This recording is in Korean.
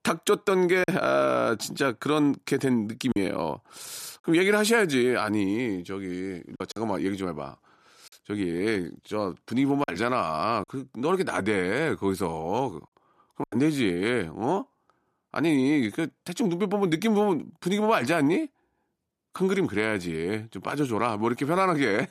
닥쳤던게 어, 진짜 그렇게 된 느낌이에요. 그럼 얘기를 하셔야지. 아니 저기 너 잠깐만 얘기 좀 해봐. 저기 저 분위기 보면 알잖아. 너왜 이렇게 나대 거기서. 그럼 안 되지, 어? 아니, 그, 대충 눈빛 보면, 느낌 보면, 분위기 보면 알지 않니? 큰 그림 그려야지. 좀 빠져줘라. 뭐, 이렇게 편안하게.